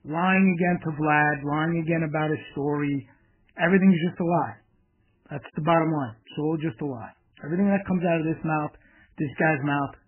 lying again to Vlad, lying again about his story. Everything's just a lie. That's the bottom line. It's all just a lie. Everything that comes out of this mouth, this guy's mouth,